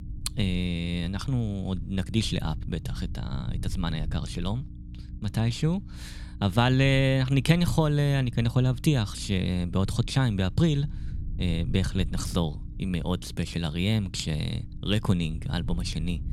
Uh, אנחנו עוד נקדיש לאפ בטח את, ה, את הזמן היקר שלו, מתישהו, אבל uh, אני, כן יכול, uh, אני כן יכול להבטיח שבעוד חודשיים באפריל, uh, בהחלט נחזור עם עוד ספיישל אריאם, e. כשרקונינג, האלבום השני,